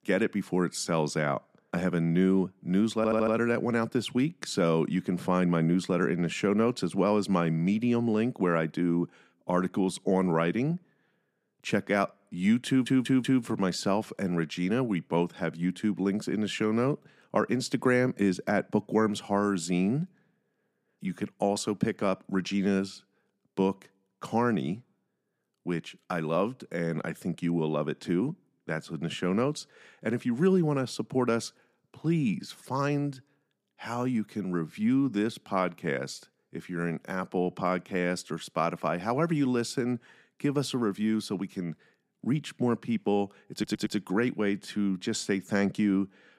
Get it before it sells out. I have a new newsletter that went out this week. So you can find my newsletter in the show notes, as well as my Medium link where I do articles on writing. Check out YouTube for myself and Regina. We both have YouTube links in the show note. Our Instagram is at BookwormsHorrorZine. You can also pick up Regina's book, Carney, which I loved and I think you will love it too. That's in the show notes. And if you really want to support us, please find how you can review this podcast. If you're an Apple Podcast or Spotify, however you listen, give us a review so we can reach more people. It's a great way to just say thank you